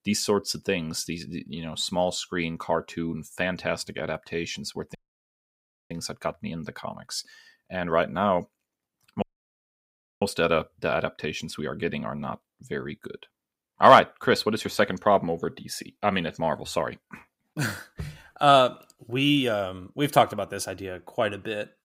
these sorts of things these you know small screen cartoon fantastic adaptations were things that got me in the comics and right now most of ad- the adaptations we are getting are not very good. All right, Chris, what is your second problem over DC? I mean, it's Marvel, sorry. uh, we, um, we've we talked about this idea quite a bit,